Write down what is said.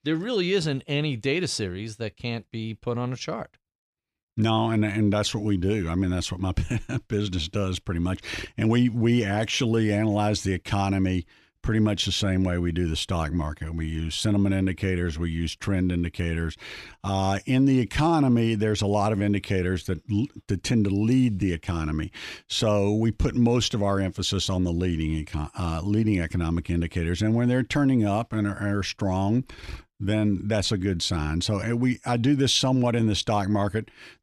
There really isn't any data series that can't be put on a chart. No, and and that's what we do. I mean, that's what my business does pretty much. And we we actually analyze the economy. Pretty much the same way we do the stock market. We use sentiment indicators, we use trend indicators. Uh, in the economy, there's a lot of indicators that, l- that tend to lead the economy. So we put most of our emphasis on the leading, econ- uh, leading economic indicators. And when they're turning up and are, are strong, then that's a good sign so we, i do this somewhat in the stock market